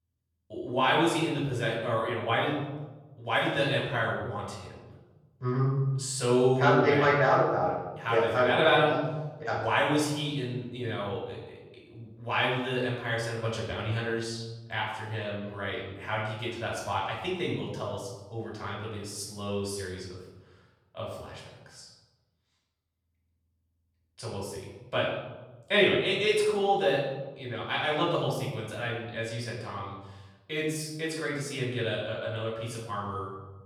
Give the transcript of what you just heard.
why was he in the possession or you know why did why did the empire want him mm-hmm. so how did they bad? find out about him how did yeah, they how find did out they about find him out. Yeah. Why was he in? You know, why did the Empire send a bunch of bounty hunters after him? Right, and how did he get to that spot? I think they will tell us over time. but It'll be a slow series of, of flashbacks. So we'll see. But anyway, it, it's cool that you know I, I love the whole sequence, and I, as you said, Tom, it's it's great to see him get a, a, another piece of armor uh,